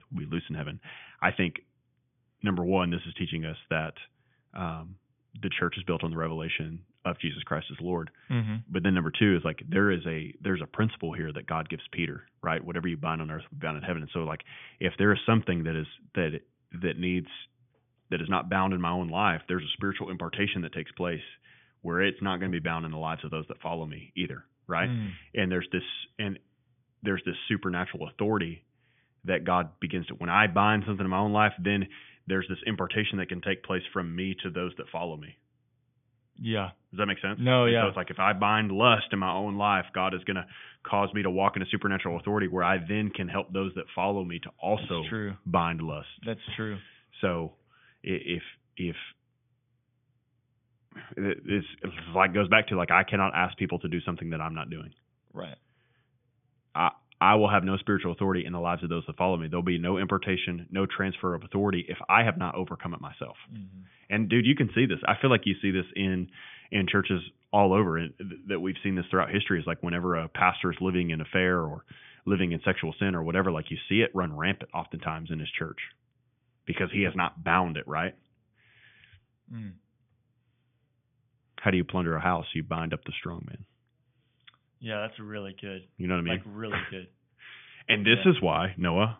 will be loose in heaven. I think, number one, this is teaching us that um, the church is built on the revelation of Jesus Christ as Lord. Mm-hmm. But then number two is like there is a, there's a principle here that God gives Peter, right? Whatever you bind on earth will be bound in heaven. And so like if there is something that is that that needs that is not bound in my own life, there's a spiritual impartation that takes place where it's not going to be bound in the lives of those that follow me either. Right. Mm. And there's this and there's this supernatural authority that God begins to when I bind something in my own life, then there's this impartation that can take place from me to those that follow me. Yeah. Does that make sense? No. And yeah. So it's like if I bind lust in my own life, God is going to cause me to walk in a supernatural authority where I then can help those that follow me to also true. bind lust. That's true. So if if, if this like goes back to like I cannot ask people to do something that I'm not doing. Right. I, I will have no spiritual authority in the lives of those that follow me. There'll be no importation, no transfer of authority if I have not overcome it myself. Mm-hmm. And dude, you can see this. I feel like you see this in in churches all over. And th- that we've seen this throughout history is like whenever a pastor is living in affair or living in sexual sin or whatever, like you see it run rampant oftentimes in his church because he has not bound it, right? Mm. How do you plunder a house? You bind up the strong man yeah that's really good you know what i mean like really good and okay. this is why noah